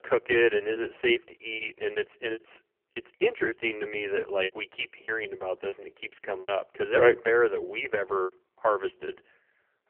cook it and is it safe to eat and it's and it's it's interesting to me that like we keep hearing about this and it keeps coming up because right. every bear that we've ever harvested,